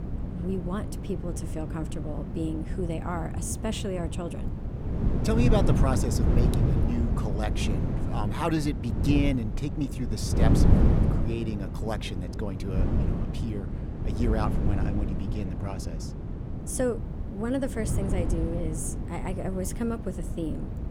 we want people to feel comfortable being who they are especially our children tell me about the process of making a new collection um, how does it begin and take me through the steps of, of creating a collection that's going to uh, you know appear a year out from when I, when you begin the process so one of the first things i do is i, I always come up with a theme